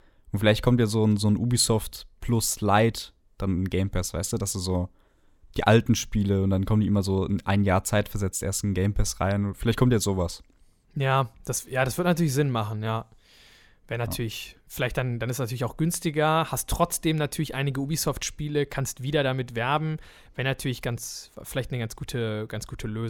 Und vielleicht kommt ja so ein, so ein Ubisoft Plus Lite, dann ein Game Pass, weißt du, dass du so die alten Spiele und dann kommen die immer so in ein Jahr Zeit versetzt erst in Game Pass rein. und Vielleicht kommt jetzt sowas. Ja, das ja, das wird natürlich Sinn machen, ja. Wäre natürlich Vielleicht dann, dann ist es natürlich auch günstiger, hast trotzdem natürlich einige Ubisoft-Spiele, kannst wieder damit werben, wäre natürlich ganz vielleicht eine ganz gute, ganz gute